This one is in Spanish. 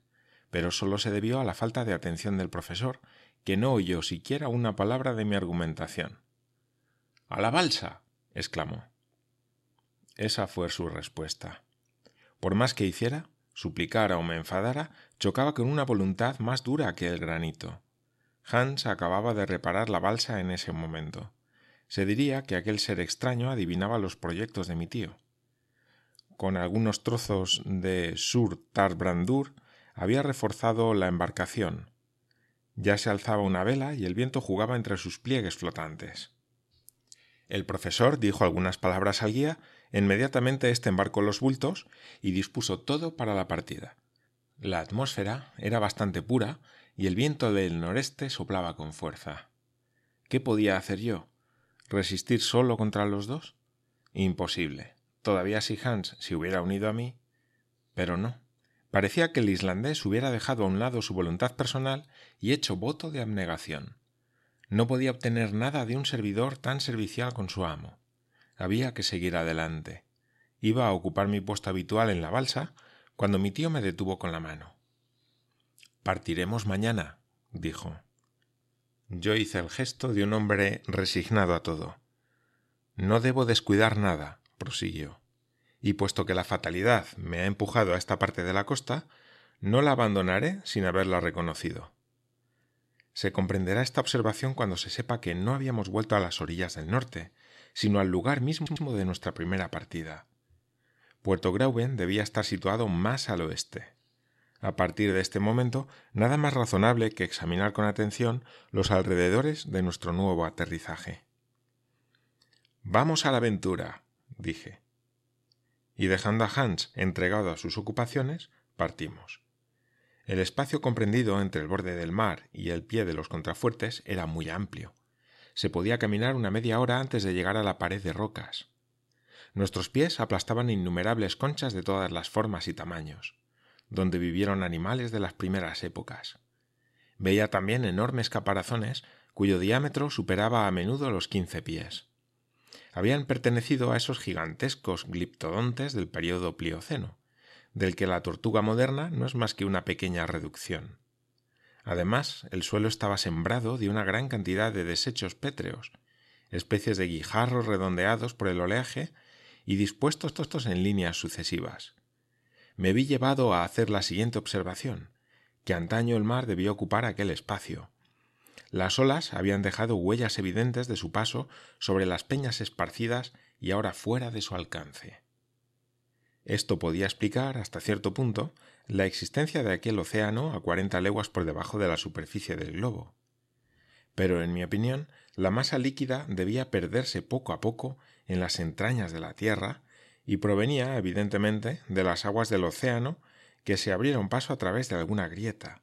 pero sólo se debió a la falta de atención del profesor, que no oyó siquiera una palabra de mi argumentación. ¡A la balsa! exclamó. Esa fue su respuesta. Por más que hiciera, suplicara o me enfadara, chocaba con una voluntad más dura que el granito. Hans acababa de reparar la balsa en ese momento. Se diría que aquel ser extraño adivinaba los proyectos de mi tío. Con algunos trozos de Sur-Tarbrandur había reforzado la embarcación. Ya se alzaba una vela y el viento jugaba entre sus pliegues flotantes. El profesor dijo algunas palabras al guía. Inmediatamente, este embarcó los bultos y dispuso todo para la partida. La atmósfera era bastante pura y el viento del noreste soplaba con fuerza. ¿Qué podía hacer yo? ¿Resistir solo contra los dos? Imposible. Todavía sí Hans, si Hans se hubiera unido a mí. Pero no. Parecía que el islandés hubiera dejado a un lado su voluntad personal y hecho voto de abnegación. No podía obtener nada de un servidor tan servicial con su amo. Había que seguir adelante. Iba a ocupar mi puesto habitual en la balsa cuando mi tío me detuvo con la mano. Partiremos mañana, dijo. Yo hice el gesto de un hombre resignado a todo. No debo descuidar nada, prosiguió. Y puesto que la fatalidad me ha empujado a esta parte de la costa, no la abandonaré sin haberla reconocido. Se comprenderá esta observación cuando se sepa que no habíamos vuelto a las orillas del Norte, sino al lugar mismo de nuestra primera partida. Puerto Grauben debía estar situado más al oeste. A partir de este momento, nada más razonable que examinar con atención los alrededores de nuestro nuevo aterrizaje. Vamos a la aventura, dije. Y dejando a Hans entregado a sus ocupaciones, partimos. El espacio comprendido entre el borde del mar y el pie de los contrafuertes era muy amplio. Se podía caminar una media hora antes de llegar a la pared de rocas. Nuestros pies aplastaban innumerables conchas de todas las formas y tamaños, donde vivieron animales de las primeras épocas. Veía también enormes caparazones cuyo diámetro superaba a menudo los 15 pies. Habían pertenecido a esos gigantescos gliptodontes del periodo Plioceno. Del que la tortuga moderna no es más que una pequeña reducción. Además, el suelo estaba sembrado de una gran cantidad de desechos pétreos, especies de guijarros redondeados por el oleaje y dispuestos en líneas sucesivas. Me vi llevado a hacer la siguiente observación: que antaño el mar debió ocupar aquel espacio. Las olas habían dejado huellas evidentes de su paso sobre las peñas esparcidas y ahora fuera de su alcance. Esto podía explicar hasta cierto punto la existencia de aquel océano a cuarenta leguas por debajo de la superficie del globo. Pero en mi opinión, la masa líquida debía perderse poco a poco en las entrañas de la Tierra y provenía evidentemente de las aguas del océano que se abrieron paso a través de alguna grieta.